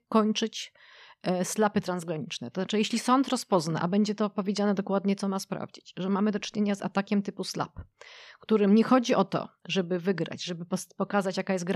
kończyć Slapy transgraniczne. To znaczy, jeśli sąd rozpozna, a będzie to powiedziane dokładnie, co ma sprawdzić, że mamy do czynienia z atakiem typu slap, którym nie chodzi o to, żeby wygrać, żeby pokazać, jaka jest